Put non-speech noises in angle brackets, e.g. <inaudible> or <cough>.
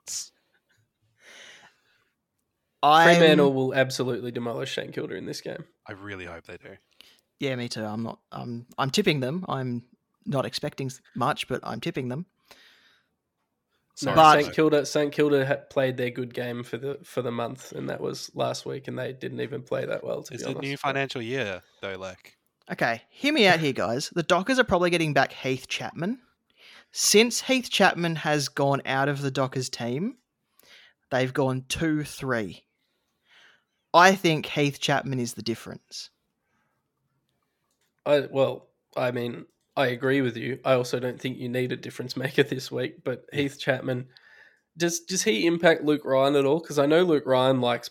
<laughs> fremantle will absolutely demolish saint kilda in this game i really hope they do yeah me too i'm not i um, i'm tipping them i'm not expecting much but I'm tipping them Saint but- St. Kilda, St. Kilda played their good game for the for the month and that was last week and they didn't even play that well to it's a new financial year though like okay hear me out here guys the Dockers are probably getting back Heath Chapman since Heath Chapman has gone out of the dockers team they've gone two three I think Heath Chapman is the difference I well I mean I agree with you. I also don't think you need a difference maker this week, but Heath Chapman does does he impact Luke Ryan at all because I know Luke Ryan likes